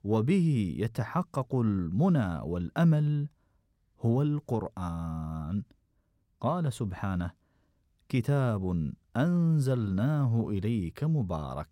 وبه يتحقق المنى والامل هو القران قال سبحانه كتاب انزلناه اليك